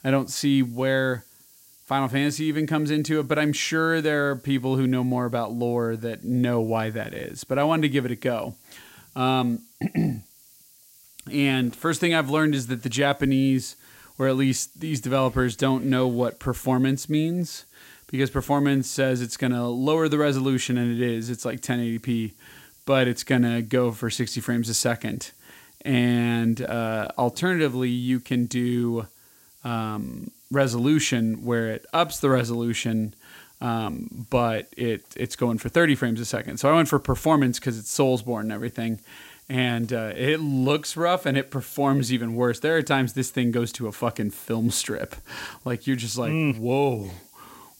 don't see where Final Fantasy even comes into it. But I'm sure there are people who know more about lore that know why that is. But I wanted to give it a go. Um, and first thing I've learned is that the Japanese, or at least these developers, don't know what performance means because performance says it's going to lower the resolution, and it is—it's like 1080p but it's gonna go for 60 frames a second. And uh, alternatively, you can do um, resolution where it ups the resolution, um, but it, it's going for 30 frames a second. So I went for performance because it's Soulsborne and everything. And uh, it looks rough and it performs even worse. There are times this thing goes to a fucking film strip. Like you're just like, mm. whoa.